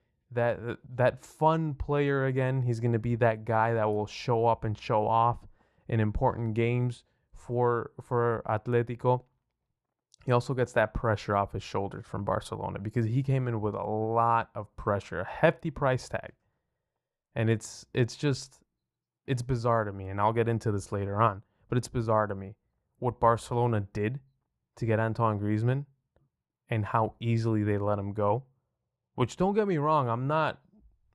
that that fun player again. He's going to be that guy that will show up and show off. In important games for for Atletico. He also gets that pressure off his shoulders from Barcelona because he came in with a lot of pressure, a hefty price tag. And it's it's just it's bizarre to me, and I'll get into this later on, but it's bizarre to me what Barcelona did to get Anton Griezmann and how easily they let him go. Which don't get me wrong, I'm not